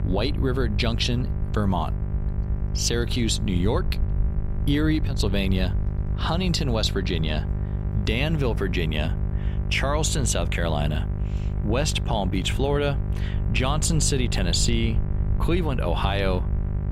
White River Junction, Vermont, Syracuse, New York. Erie, Pennsylvania, Huntington, West Virginia, Danville, Virginia, Charleston, South Carolina, West Palm Beach, Florida, Johnson City, Tennessee, Cleveland, Ohio,